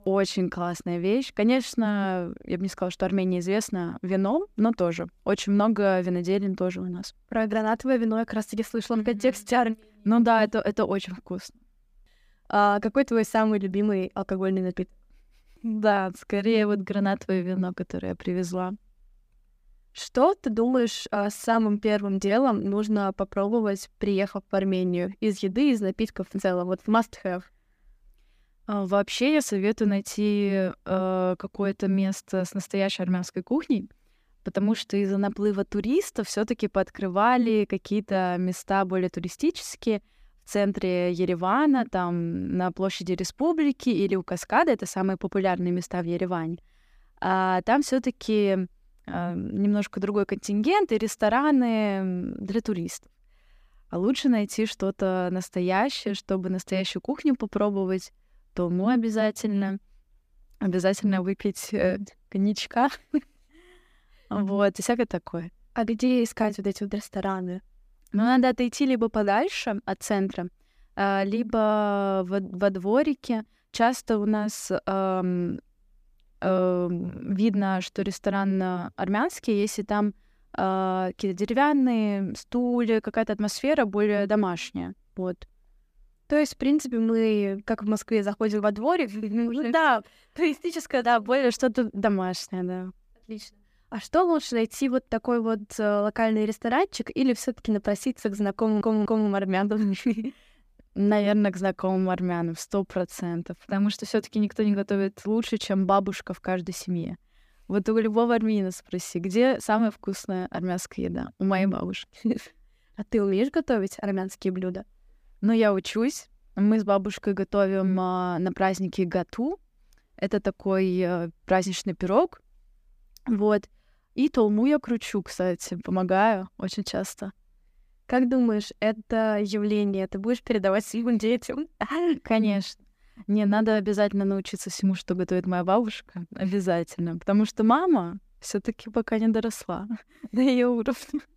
очень классная вещь. Конечно, я бы не сказала, что Армения известна вином, но тоже. Очень много виноделин тоже у нас. Про гранатовое вино я как раз-таки слышала в контексте Ну да, это, это очень вкусно. А, какой твой самый любимый алкогольный напиток? Да, скорее вот гранатовое вино, которое я привезла. Что ты думаешь самым первым делом нужно попробовать, приехав в Армению, из еды, из напитков в целом, вот в must-have? Вообще, я советую найти э, какое-то место с настоящей армянской кухней, потому что из-за наплыва туристов все-таки пооткрывали какие-то места более туристические в центре Еревана, там на площади республики или у Каскады это самые популярные места в Ереване, а там все-таки э, немножко другой контингент и рестораны для туристов. А лучше найти что-то настоящее, чтобы настоящую кухню попробовать мы ну, обязательно, обязательно выпить э, коньячка, вот, и всякое такое. А где искать вот эти вот рестораны? Ну, надо отойти либо подальше от центра, э, либо во, во дворике. Часто у нас э, э, видно, что ресторан армянский, если там э, какие-то деревянные стулья, какая-то атмосфера более домашняя, вот. То есть, в принципе, мы, как в Москве, заходим во дворе. Да, туристическое, да, более что-то домашнее, да. Отлично. А что лучше найти вот такой вот локальный ресторанчик или все-таки напроситься к знакомым армянам? Наверное, к знакомым армянам сто процентов, потому что все-таки никто не готовит лучше, чем бабушка в каждой семье. Вот у любого армянина спроси, где самая вкусная армянская еда у моей бабушки. А ты умеешь готовить армянские блюда? Ну я учусь, мы с бабушкой готовим а, на праздники гату. Это такой а, праздничный пирог. Вот. И толму я кручу, кстати, помогаю очень часто. Как думаешь, это явление ты будешь передавать своим детям? Mm-hmm. Конечно. Не надо обязательно научиться всему, что готовит моя бабушка, обязательно. Потому что мама все-таки пока не доросла до ее уровне.